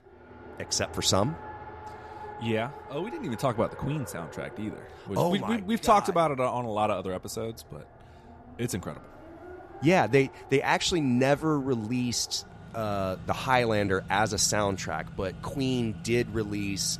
except for some. Yeah. Oh, we didn't even talk about the Queen soundtrack either. Oh, we, my we we've God. talked about it on a lot of other episodes, but it's incredible. Yeah, they they actually never released uh, the Highlander as a soundtrack, but Queen did release